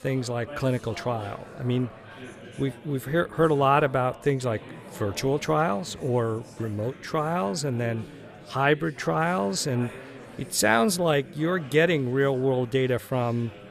things like clinical trial? I mean. We've, we've he- heard a lot about things like virtual trials or remote trials and then hybrid trials. And it sounds like you're getting real world data from